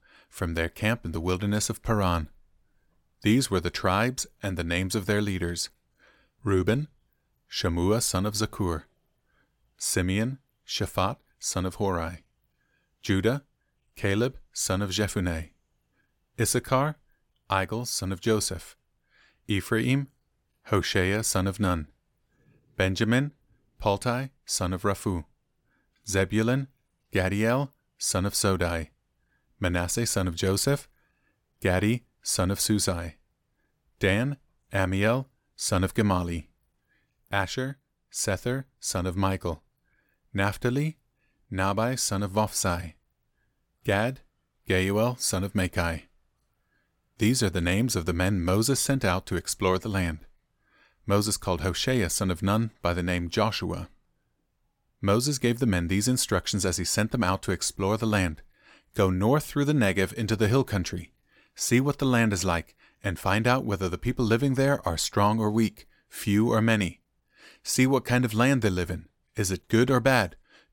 from their camp in the wilderness of Paran. These were the tribes and the names of their leaders Reuben, Shemua son of Zakur, Simeon, Shaphat, Son of Horai, Judah, Caleb, son of Jephunneh, Issachar, Igel, son of Joseph, Ephraim, Hoshea, son of Nun, Benjamin, Paltai, son of Raphu, Zebulun, Gadiel, son of Sodai, Manasseh, son of Joseph, Gaddi, son of Susai, Dan, Amiel, son of Gemali, Asher, Sether, son of Michael, Naphtali, Nabai, son of Vophsi, Gad, Gaiuel, son of Makai. These are the names of the men Moses sent out to explore the land. Moses called Hoshea, son of Nun, by the name Joshua. Moses gave the men these instructions as he sent them out to explore the land Go north through the Negev into the hill country. See what the land is like, and find out whether the people living there are strong or weak, few or many. See what kind of land they live in. Is it good or bad?